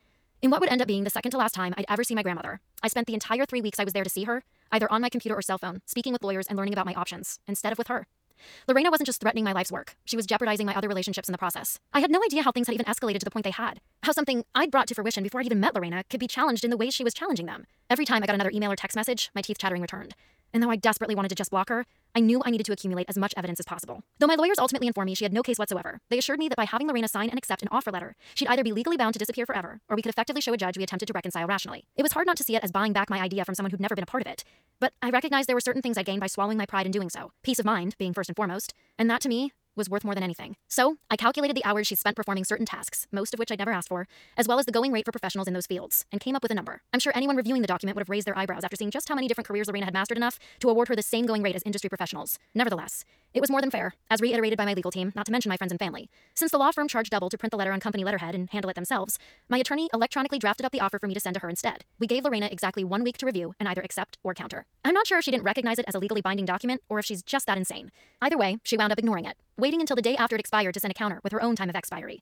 In what would end up being the second to last time I'd ever see my grandmother. I spent the entire three weeks I was there to see her, either on my computer or cell phone, speaking with lawyers and learning about my options, instead of with her. Lorena wasn't just threatening my life's work, she was jeopardizing my other relationships in the process. I had no idea how things had even escalated to the point they had, how something I'd brought to fruition before I'd even met Lorena could be challenged in the ways she was challenging them. Every time I got another email or text message, my teeth chattering returned. And though I desperately wanted to just block her, I knew I needed to accumulate as much evidence as possible. Though my lawyers ultimately informed me she had no case whatsoever, they assured me that by having Lorena sign and accept an offer letter, she'd either be legally bound to disappear forever, or we could effectively show a judge we attempted to reconcile rationally. It was hard not to see it as buying back my idea from someone who'd never been a part of it but i recognized there were certain things i'd gain by swallowing my pride in doing so peace of mind being first and foremost and that to me was worth more than anything so i calculated the hours she'd spent performing certain tasks most of which i'd never asked for as well as the going rate for professionals in those fields and came up with a number I'm sure anyone reviewing the document would have raised their eyebrows after seeing just how many different careers Lorena had mastered enough to award her the same going rate as industry professionals. Nevertheless, it was more than fair, as reiterated by my legal team, not to mention my friends and family. Since the law firm charged double to print the letter on company letterhead and handle it themselves, my attorney electronically drafted up the offer for me to send to her instead. We gave Lorena exactly one week to review and either accept or counter. I'm not sure if she didn't recognize it as a legally binding document or if she's just that insane. Either way, she wound up ignoring it, waiting until the day after it expired to send a counter with her own time of expiry.